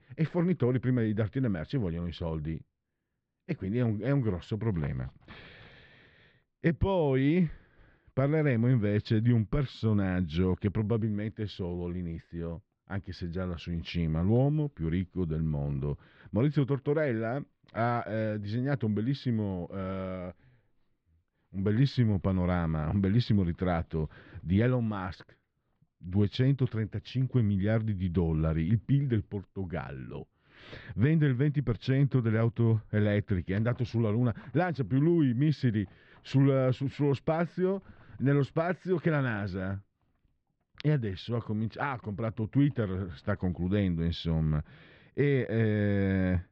e i fornitori, prima di darti le merci, vogliono i soldi. E quindi è un, è un grosso problema. E poi... Parleremo invece di un personaggio che probabilmente è solo all'inizio, anche se già la sua in cima, l'uomo più ricco del mondo. Maurizio Tortorella ha eh, disegnato un bellissimo eh, un bellissimo panorama, un bellissimo ritratto di Elon Musk 235 miliardi di dollari, il PIL del Portogallo. Vende il 20% delle auto elettriche, è andato sulla Luna, lancia più lui i missili sul, su, sullo spazio. Nello spazio che la NASA e adesso ha cominciato. Ah, ha comprato Twitter, sta concludendo, insomma, e eh,